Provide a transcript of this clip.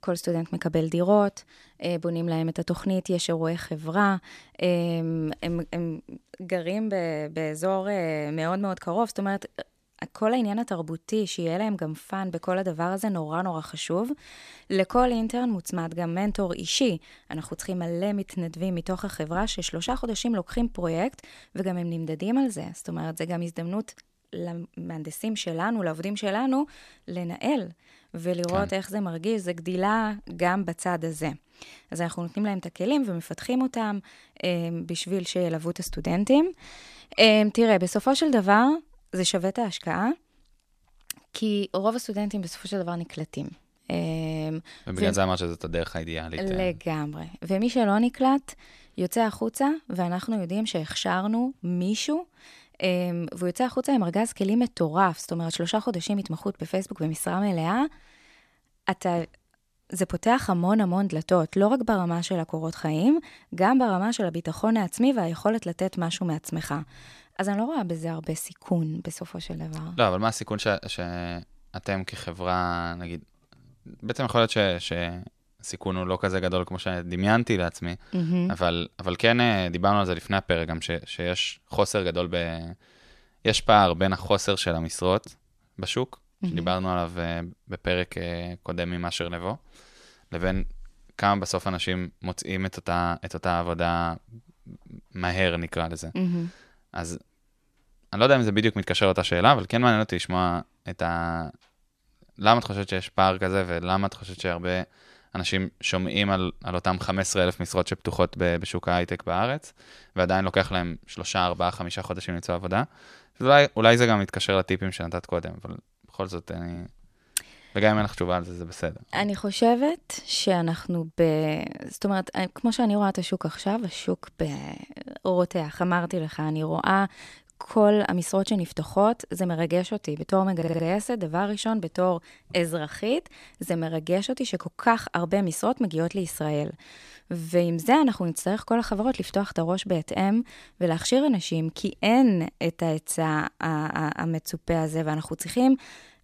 כל סטודנט מקבל דירות, בונים להם את התוכנית, יש אירועי חברה, הם, הם, הם גרים באזור מאוד מאוד קרוב, זאת אומרת, כל העניין התרבותי שיהיה להם גם פאן בכל הדבר הזה, נורא נורא חשוב. לכל אינטרן מוצמד גם מנטור אישי. אנחנו צריכים מלא מתנדבים מתוך החברה, ששלושה חודשים לוקחים פרויקט, וגם הם נמדדים על זה. זאת אומרת, זו גם הזדמנות... למהנדסים שלנו, לעובדים שלנו, לנהל ולראות כן. איך זה מרגיש. זה גדילה גם בצד הזה. אז אנחנו נותנים להם את הכלים ומפתחים אותם אה, בשביל שילוו את הסטודנטים. אה, תראה, בסופו של דבר זה שווה את ההשקעה, כי רוב הסטודנטים בסופו של דבר נקלטים. אה, ובגלל ו... זה אמרת שזאת הדרך האידיאלית. לגמרי. ומי שלא נקלט, יוצא החוצה, ואנחנו יודעים שהכשרנו מישהו. Um, והוא יוצא החוצה עם ארגז כלים מטורף, זאת אומרת, שלושה חודשים התמחות בפייסבוק במשרה מלאה, אתה... זה פותח המון המון דלתות, לא רק ברמה של הקורות חיים, גם ברמה של הביטחון העצמי והיכולת לתת משהו מעצמך. אז אני לא רואה בזה הרבה סיכון, בסופו של דבר. לא, אבל מה הסיכון שאתם ש... ש... כחברה, נגיד, בעצם יכול להיות ש... ש... סיכון הוא לא כזה גדול כמו שדמיינתי לעצמי, mm-hmm. אבל, אבל כן דיברנו על זה לפני הפרק, גם ש, שיש חוסר גדול ב... יש פער בין החוסר של המשרות בשוק, mm-hmm. שדיברנו עליו בפרק קודם עם אשר לבוא, לבין mm-hmm. כמה בסוף אנשים מוצאים את אותה, את אותה עבודה, מהר נקרא לזה. Mm-hmm. אז אני לא יודע אם זה בדיוק מתקשר לאותה שאלה, אבל כן מעניין אותי לשמוע לא את ה... למה את חושבת שיש פער כזה, ולמה את חושבת שהרבה... אנשים שומעים על אותם 15 אלף משרות שפתוחות בשוק ההייטק בארץ, ועדיין לוקח להם שלושה, ארבעה, חמישה חודשים ליצור עבודה. אולי זה גם מתקשר לטיפים שנתת קודם, אבל בכל זאת, אני... וגם אם אין לך תשובה על זה, זה בסדר. אני חושבת שאנחנו ב... זאת אומרת, כמו שאני רואה את השוק עכשיו, השוק ברותח. אמרתי לך, אני רואה... כל המשרות שנפתחות, זה מרגש אותי. בתור מגייסת, דבר ראשון, בתור אזרחית, זה מרגש אותי שכל כך הרבה משרות מגיעות לישראל. ועם זה אנחנו נצטרך, כל החברות, לפתוח את הראש בהתאם ולהכשיר אנשים, כי אין את ההיצע המצופה הזה, ואנחנו צריכים